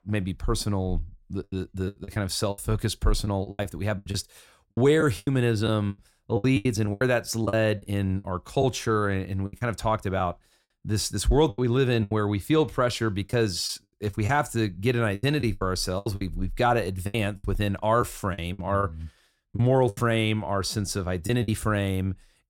maybe personal, the, the-, the-, the kind of self focused personal life that we have, but just where humanism leads and where that's led in our culture and we kind of talked about this this world that we live in where we feel pressure because if we have to get an identity for ourselves we we've, we've got to advance within our frame our mm-hmm. moral frame our sense of identity frame